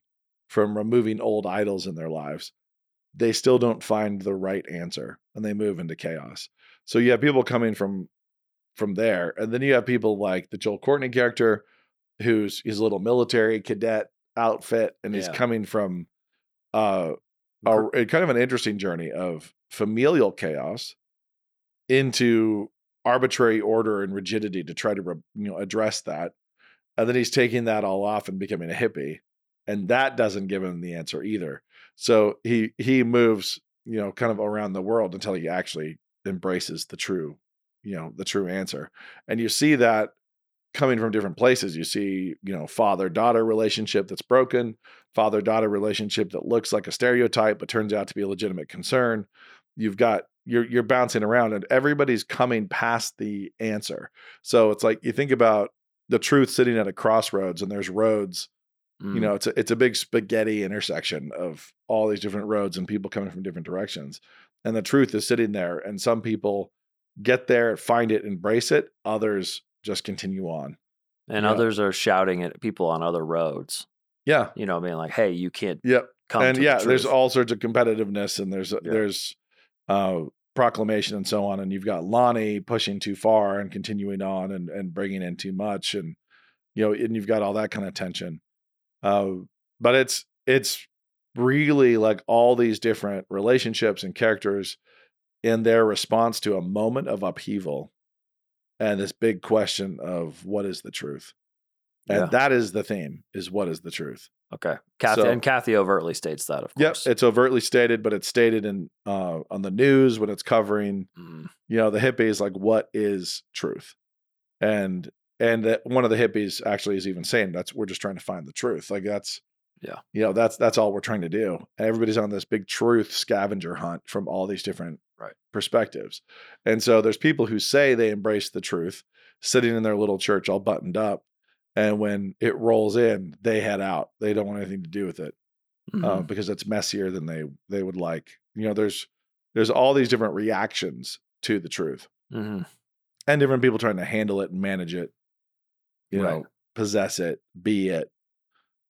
from removing old idols in their lives, they still don't find the right answer and they move into chaos. So you have people coming from from there, and then you have people like the Joel Courtney character, who's his little military cadet outfit, and he's yeah. coming from uh, a, a kind of an interesting journey of familial chaos into arbitrary order and rigidity to try to re- you know, address that, and then he's taking that all off and becoming a hippie, and that doesn't give him the answer either. So he he moves, you know, kind of around the world until he actually embraces the true you know the true answer and you see that coming from different places you see you know father daughter relationship that's broken father daughter relationship that looks like a stereotype but turns out to be a legitimate concern you've got you're you're bouncing around and everybody's coming past the answer so it's like you think about the truth sitting at a crossroads and there's roads mm. you know it's a, it's a big spaghetti intersection of all these different roads and people coming from different directions and the truth is sitting there and some people get there, find it, embrace it. others just continue on and uh, others are shouting at people on other roads. yeah, you know, I mean like, hey, you can't kid Yep, come and to yeah, the there's all sorts of competitiveness and there's uh, yep. there's uh proclamation and so on and you've got Lonnie pushing too far and continuing on and and bringing in too much and you know and you've got all that kind of tension uh, but it's it's really like all these different relationships and characters in their response to a moment of upheaval and this big question of what is the truth yeah. and that is the theme is what is the truth okay kathy, so, and kathy overtly states that of course yeah, it's overtly stated but it's stated in uh on the news when it's covering mm-hmm. you know the hippies like what is truth and and that one of the hippies actually is even saying that's we're just trying to find the truth like that's yeah, you know that's that's all we're trying to do. And everybody's on this big truth scavenger hunt from all these different right. perspectives, and so there's people who say they embrace the truth, sitting in their little church all buttoned up, and when it rolls in, they head out. They don't want anything to do with it mm-hmm. uh, because it's messier than they they would like. You know, there's there's all these different reactions to the truth, mm-hmm. and different people trying to handle it and manage it. You right. know, possess it, be it.